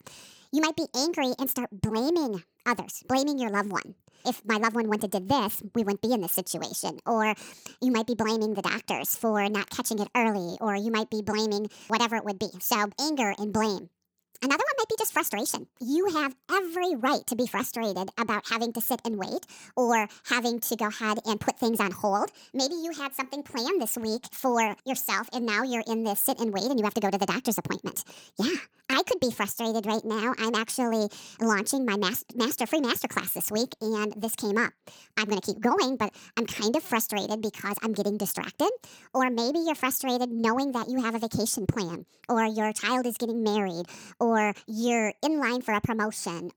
You might be angry and start blaming others, blaming your loved one. If my loved one wanted to do this, we wouldn't be in this situation. Or you might be blaming the doctors for not catching it early, or you might be blaming whatever it would be. So, anger and blame. Another one might be just frustration. You have every right to be frustrated about having to sit and wait or having to go ahead and put things on hold maybe you had something planned this week for yourself and now you're in this sit and wait and you have to go to the doctor's appointment yeah i could be frustrated right now i'm actually launching my master free masterclass this week and this came up I'm going to keep going but I'm kind of frustrated because I'm getting distracted or maybe you're frustrated knowing that you have a vacation plan or your child is getting married or you're in line for a promotion